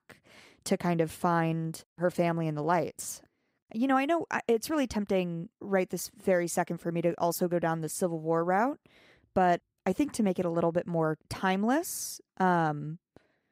to kind of find her family in the lights. You know, I know it's really tempting right this very second for me to also go down the Civil War route, but. I think to make it a little bit more timeless, um,